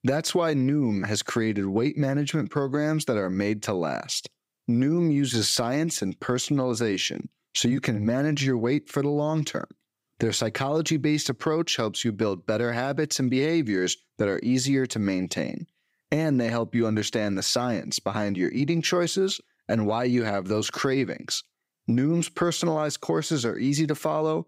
That's why Noom has created weight management programs that are made to last. Noom uses science and personalization so you can manage your weight for the long term. Their psychology based approach helps you build better habits and behaviors that are easier to maintain. And they help you understand the science behind your eating choices and why you have those cravings. Noom's personalized courses are easy to follow